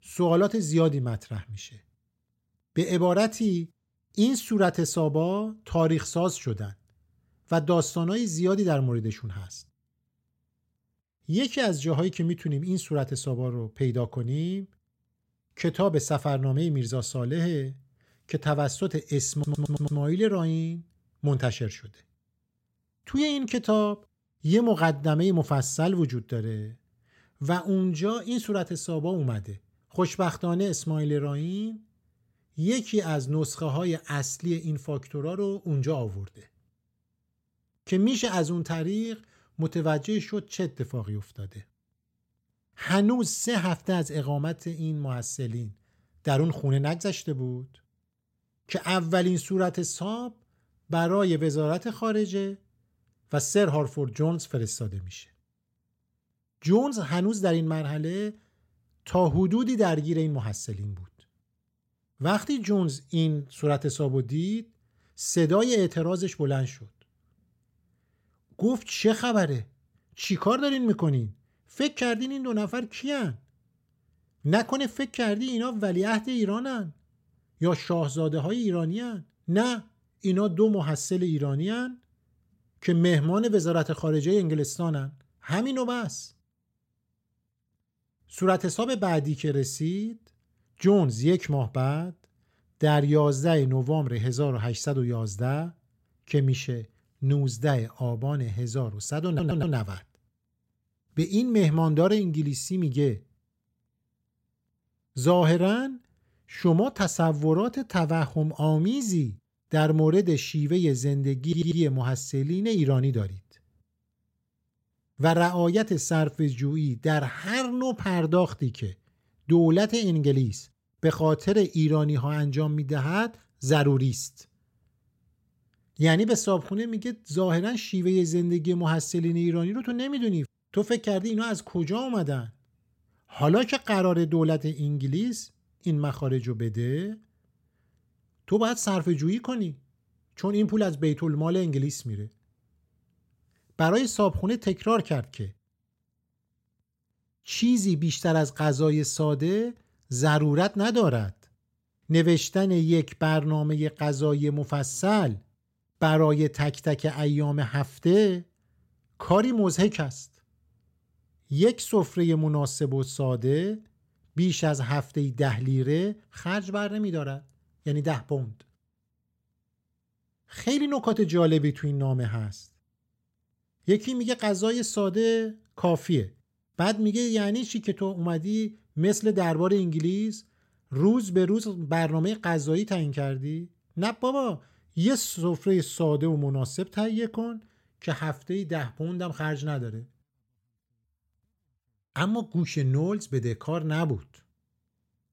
سوالات زیادی مطرح میشه به عبارتی این صورت حسابا تاریخ ساز شدن و داستانهای زیادی در موردشون هست یکی از جاهایی که میتونیم این صورت حسابا رو پیدا کنیم کتاب سفرنامه میرزا صالحه که توسط اسماعیل راین را منتشر شده توی این کتاب یه مقدمه مفصل وجود داره و اونجا این صورت حسابا اومده خوشبختانه اسماعیل راین را یکی از نسخه های اصلی این فاکتورا رو اونجا آورده که میشه از اون طریق متوجه شد چه اتفاقی افتاده هنوز سه هفته از اقامت این محسلین در اون خونه نگذشته بود که اولین صورت ساب برای وزارت خارجه و سر هارفورد جونز فرستاده میشه جونز هنوز در این مرحله تا حدودی درگیر این محسلین بود وقتی جونز این صورت و دید صدای اعتراضش بلند شد گفت چه خبره؟ چی کار دارین میکنین؟ فکر کردین این دو نفر کین؟ نکنه فکر کردی اینا ولیعهد ایرانن یا شاهزاده های ایرانی هن. نه اینا دو محصل ایرانی که مهمان وزارت خارجه انگلستان همین و بس صورت حساب بعدی که رسید جونز یک ماه بعد در 11 نوامبر 1811 که میشه 19 آبان 1190 به این مهماندار انگلیسی میگه ظاهرا شما تصورات توهم آمیزی در مورد شیوه زندگی محسلین ایرانی دارید و رعایت صرف جویی در هر نوع پرداختی که دولت انگلیس به خاطر ایرانی ها انجام میدهد ضروری است یعنی به سابخونه میگه ظاهرا شیوه زندگی محسلین ایرانی رو تو نمیدونی تو فکر کردی اینا از کجا آمدن؟ حالا که قرار دولت انگلیس این مخارج رو بده تو باید صرف جویی کنی چون این پول از بیت المال انگلیس میره برای صابخونه تکرار کرد که چیزی بیشتر از غذای ساده ضرورت ندارد نوشتن یک برنامه غذای مفصل برای تک تک ایام هفته کاری مزهک است یک سفره مناسب و ساده بیش از هفته ده لیره خرج بر نمی یعنی ده پوند خیلی نکات جالبی تو این نامه هست یکی میگه غذای ساده کافیه بعد میگه یعنی چی که تو اومدی مثل دربار انگلیس روز به روز برنامه غذایی تعیین کردی نه بابا یه سفره ساده و مناسب تهیه کن که هفته ده پوندم خرج نداره اما گوش نولز به دکار نبود